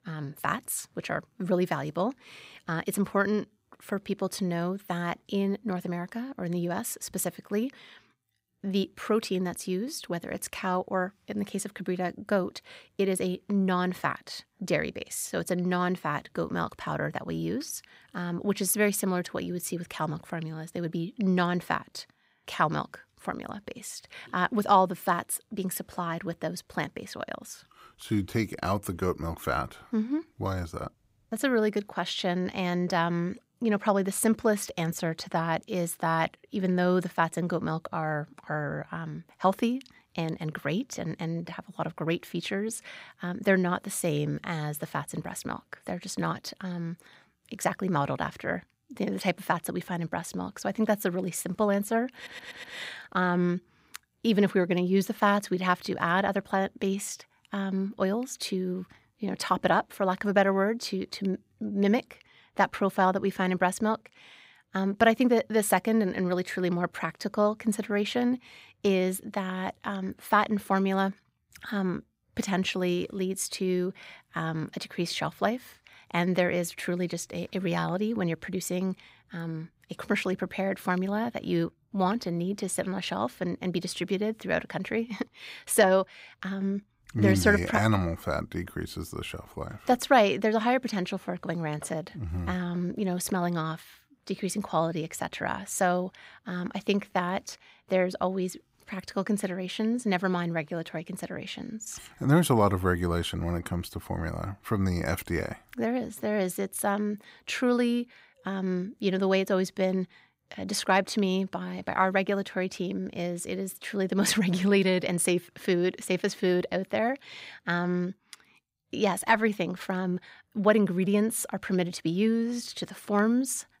um, fats, which are really valuable. Uh, it's important for people to know that in north america or in the us specifically the protein that's used whether it's cow or in the case of cabrita goat it is a non-fat dairy base so it's a non-fat goat milk powder that we use um, which is very similar to what you would see with cow milk formulas they would be non-fat cow milk formula based uh, with all the fats being supplied with those plant-based oils so you take out the goat milk fat mm-hmm. why is that that's a really good question and um, you know, probably the simplest answer to that is that even though the fats in goat milk are are um, healthy and and great and, and have a lot of great features, um, they're not the same as the fats in breast milk. They're just not um, exactly modeled after the, the type of fats that we find in breast milk. So I think that's a really simple answer. Um, even if we were going to use the fats, we'd have to add other plant based um, oils to you know top it up, for lack of a better word, to to mimic. That profile that we find in breast milk. Um, but I think that the second and, and really truly more practical consideration is that um, fat and formula um, potentially leads to um, a decreased shelf life. And there is truly just a, a reality when you're producing um, a commercially prepared formula that you want and need to sit on a shelf and, and be distributed throughout a country. so um you there's mean sort of the pre- animal fat decreases the shelf life. That's right. There's a higher potential for it going rancid, mm-hmm. um, you know, smelling off, decreasing quality, etc. So um, I think that there's always practical considerations, never mind regulatory considerations. And there's a lot of regulation when it comes to formula from the FDA. There is. There is. It's um, truly, um, you know, the way it's always been. Uh, described to me by, by our regulatory team is it is truly the most regulated and safe food safest food out there um, yes everything from what ingredients are permitted to be used to the forms